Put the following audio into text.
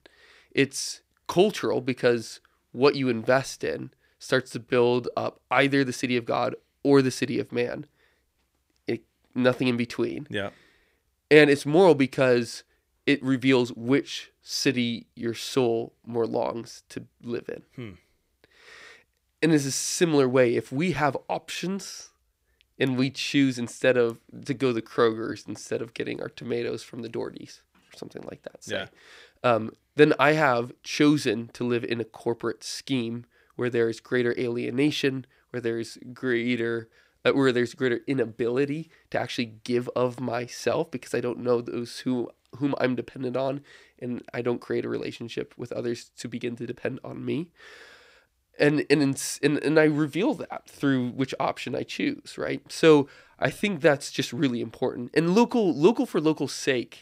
It's cultural because what you invest in starts to build up either the city of God or the city of man. It, nothing in between. Yeah, and it's moral because it reveals which city your soul more longs to live in. Hmm. And it's a similar way. If we have options, and we choose instead of to go the Krogers instead of getting our tomatoes from the Doherty's or something like that, say, yeah. Um, then I have chosen to live in a corporate scheme where there is greater alienation, where there is greater, uh, where there's greater inability to actually give of myself because I don't know those who whom I'm dependent on, and I don't create a relationship with others to begin to depend on me. And and, in, and and I reveal that through which option I choose, right? So I think that's just really important. And local local for local sake,